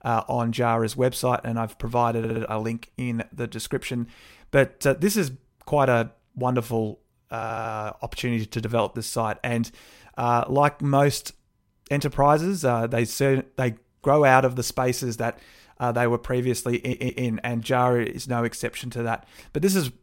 uh, on Jara's website, and I've provided a link in the description. But uh, this is quite a wonderful uh, opportunity to develop this site, and uh, like most enterprises, uh, they they grow out of the spaces that uh, they were previously in, and Jara is no exception to that. But this is